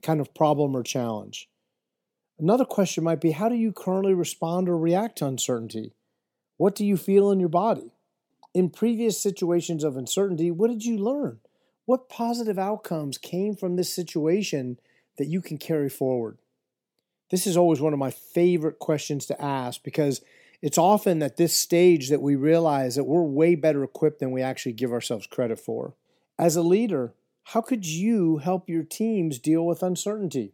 kind of problem or challenge. Another question might be How do you currently respond or react to uncertainty? What do you feel in your body? In previous situations of uncertainty, what did you learn? What positive outcomes came from this situation that you can carry forward? This is always one of my favorite questions to ask because it's often at this stage that we realize that we're way better equipped than we actually give ourselves credit for. As a leader, how could you help your teams deal with uncertainty?